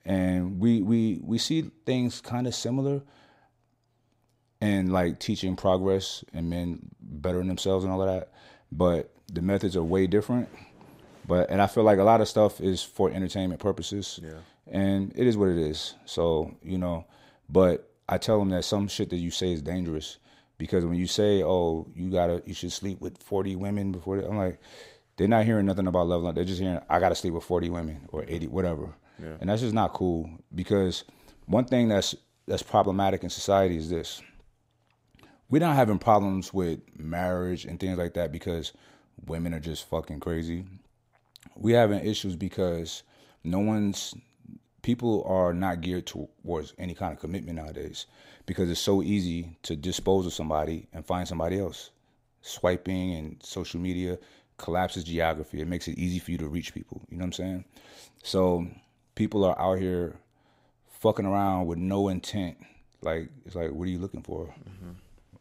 And we we we see things kind of similar, and like teaching progress and men bettering themselves and all of that, but. Mm. The methods are way different, but and I feel like a lot of stuff is for entertainment purposes, Yeah. and it is what it is. So you know, but I tell them that some shit that you say is dangerous because when you say, "Oh, you gotta, you should sleep with forty women before," I am like, they're not hearing nothing about love. They're just hearing, "I gotta sleep with forty women or eighty, whatever," yeah. and that's just not cool because one thing that's that's problematic in society is this: we're not having problems with marriage and things like that because. Women are just fucking crazy. We having issues because no one's people are not geared towards any kind of commitment nowadays because it's so easy to dispose of somebody and find somebody else. Swiping and social media collapses geography. It makes it easy for you to reach people. You know what I'm saying? So people are out here fucking around with no intent. Like it's like, what are you looking for?